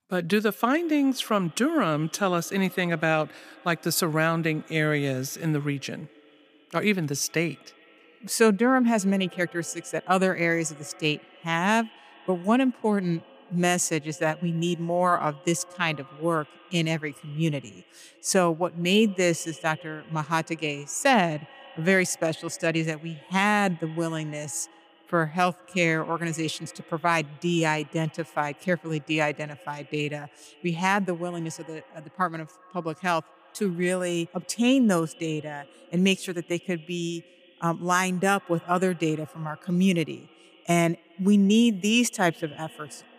But do the findings from Durham tell us anything about like the surrounding areas in the region or even the state? So, Durham has many characteristics that other areas of the state have, but one important message is that we need more of this kind of work in every community. So what made this, as Dr. Mahatage said, a very special study is that we had the willingness for healthcare organizations to provide de-identified, carefully de-identified data. We had the willingness of the uh, Department of Public Health to really obtain those data and make sure that they could be um, lined up with other data from our community. And we need these types of efforts